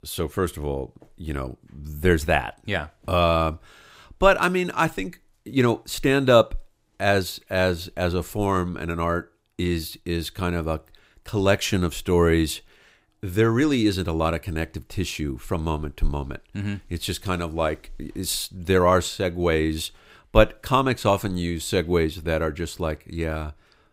so first of all you know there's that yeah uh, but i mean i think you know stand up as as as a form and an art is is kind of a collection of stories there really isn't a lot of connective tissue from moment to moment. Mm-hmm. It's just kind of like there are segues, but comics often use segues that are just like, yeah,